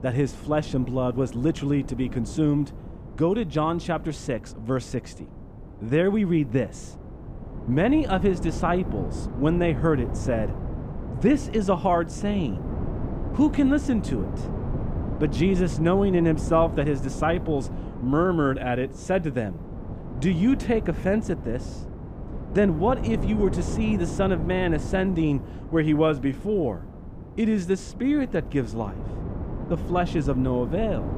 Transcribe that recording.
that his flesh and blood was literally to be consumed. Go to John chapter 6, verse 60. There we read this Many of his disciples, when they heard it, said, This is a hard saying. Who can listen to it? But Jesus, knowing in himself that his disciples murmured at it, said to them, Do you take offense at this? Then what if you were to see the Son of Man ascending where he was before? It is the Spirit that gives life. The flesh is of no avail.